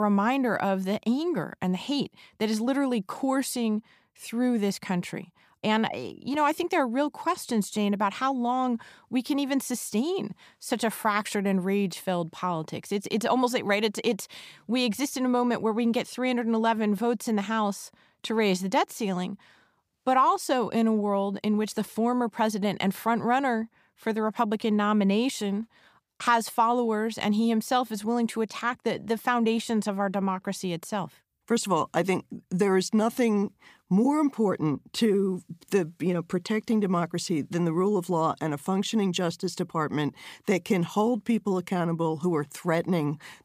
reminder of the anger and the hate that is literally coursing through this country and you know, I think there are real questions, Jane, about how long we can even sustain such a fractured and rage filled politics. It's, it's almost like, right? It's, it's, we exist in a moment where we can get 311 votes in the House to raise the debt ceiling, but also in a world in which the former president and front runner for the Republican nomination has followers and he himself is willing to attack the, the foundations of our democracy itself. First of all, I think there's nothing more important to the you know protecting democracy than the rule of law and a functioning justice department that can hold people accountable who are threatening